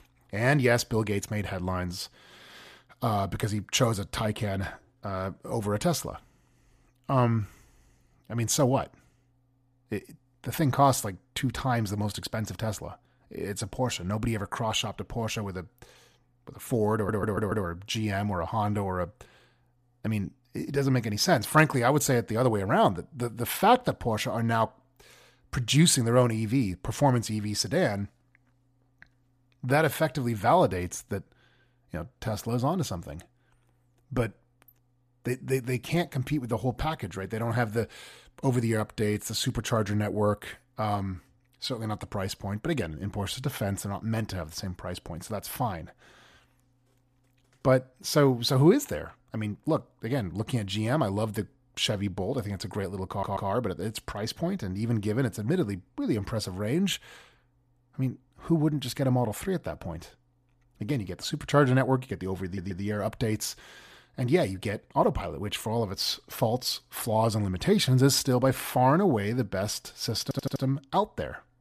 And yes, Bill Gates made headlines uh, because he chose a Taycan uh, over a Tesla. Um I mean, so what? It, the thing costs like two times the most expensive Tesla. It's a Porsche. Nobody ever cross-shopped a Porsche with a with a Ford or a GM or a Honda or a—I mean—it doesn't make any sense. Frankly, I would say it the other way around. That the the fact that Porsche are now producing their own EV performance EV sedan that effectively validates that you know Tesla is onto something. But they they, they can't compete with the whole package, right? They don't have the over-the-year updates, the supercharger network, um, certainly not the price point. But again, in Porsche's defense, they're not meant to have the same price point, so that's fine. But so, so, who is there? I mean, look, again, looking at GM, I love the Chevy Bolt. I think it's a great little car, but at its price point, and even given its admittedly really impressive range, I mean, who wouldn't just get a Model 3 at that point? Again, you get the supercharger network, you get the over the air updates, and yeah, you get Autopilot, which for all of its faults, flaws, and limitations is still by far and away the best system out there.